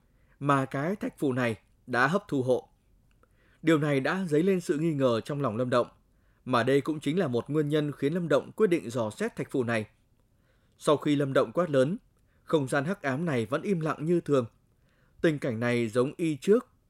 mà cái thạch phù này đã hấp thu hộ. Điều này đã dấy lên sự nghi ngờ trong lòng Lâm Động, mà đây cũng chính là một nguyên nhân khiến Lâm Động quyết định dò xét thạch phù này. Sau khi Lâm Động quát lớn, không gian hắc ám này vẫn im lặng như thường. Tình cảnh này giống y trước